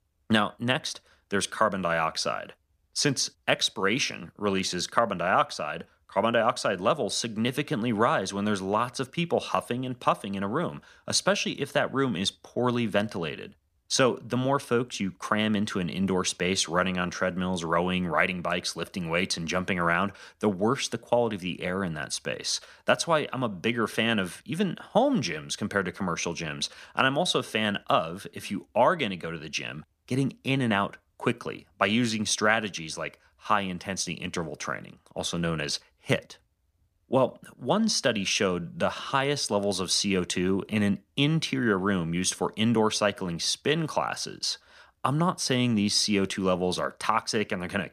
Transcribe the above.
Now, next, there's carbon dioxide. Since expiration releases carbon dioxide, carbon dioxide levels significantly rise when there's lots of people huffing and puffing in a room, especially if that room is poorly ventilated. So, the more folks you cram into an indoor space, running on treadmills, rowing, riding bikes, lifting weights, and jumping around, the worse the quality of the air in that space. That's why I'm a bigger fan of even home gyms compared to commercial gyms. And I'm also a fan of, if you are going to go to the gym, getting in and out quickly by using strategies like high intensity interval training, also known as HIT. Well, one study showed the highest levels of CO2 in an interior room used for indoor cycling spin classes. I'm not saying these CO2 levels are toxic and they're going to